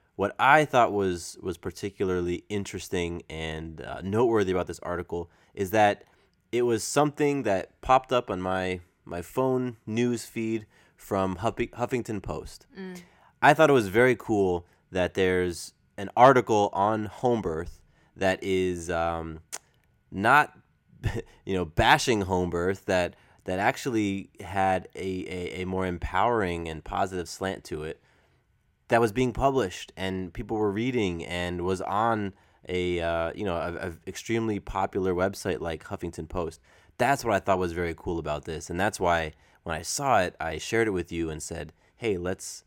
what i thought was was particularly interesting and uh, noteworthy about this article is that it was something that popped up on my my phone news feed from Huffy, huffington post mm. i thought it was very cool that there's an article on home birth that is um, not you know, bashing home birth, that, that actually had a, a, a more empowering and positive slant to it, that was being published and people were reading and was on a uh, you know, an a extremely popular website like Huffington Post. That's what I thought was very cool about this. And that's why when I saw it, I shared it with you and said, hey, let's,